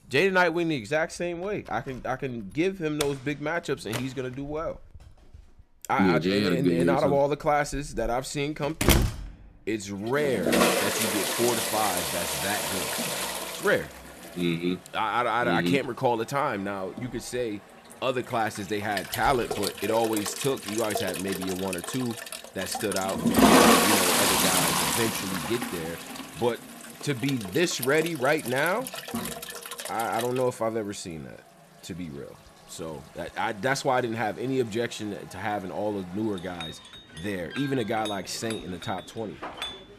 jaden Knight wing the exact same way i can i can give him those big matchups and he's gonna do well and yeah, I, I, yeah, out of all the classes that i've seen come through it's rare that you get four to five that's that good it's rare mm-hmm. I, I, I, mm-hmm. I can't recall the time now you could say other classes they had talent but it always took you guys had maybe a one or two that stood out and then you know other guys eventually get there but to be this ready right now i, I don't know if i've ever seen that to be real so I, I that's why i didn't have any objection to having all the newer guys there even a guy like saint in the top 20